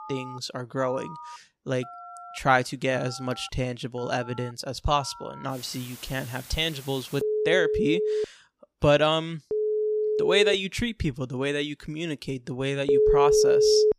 things are growing like try to get as much tangible evidence as possible and obviously you can't have tangibles with therapy, but um the way that you treat people, the way that you communicate the way that you process